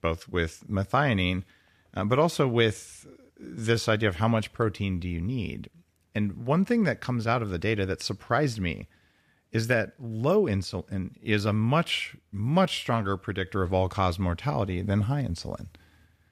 both with methionine, uh, but also with this idea of how much protein do you need? And one thing that comes out of the data that surprised me is that low insulin is a much, much stronger predictor of all cause mortality than high insulin.